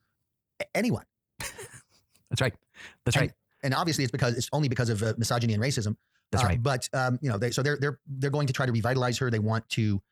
a- anyone. That's right that's and, right And obviously it's because it's only because of uh, misogyny and racism that's uh, right but um, you know they so they're they they're going to try to revitalize her they want to